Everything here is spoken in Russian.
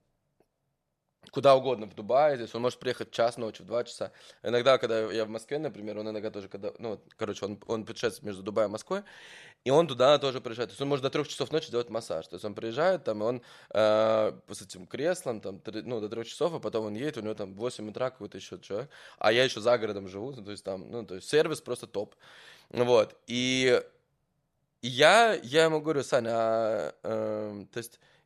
куда угодно в Дубае здесь он может приехать час ночью в два часа иногда когда я в Москве например он иногда тоже когда ну короче он он путешествует между Дубаем и Москвой и он туда тоже приезжает то есть он может до трех часов ночи делать массаж то есть он приезжает там и он э, с этим креслом там ну до трех часов а потом он едет у него там 8 утра, какой-то еще человек а я еще за городом живу то есть там ну то есть сервис просто топ вот и я я ему говорю Саня а, э, то есть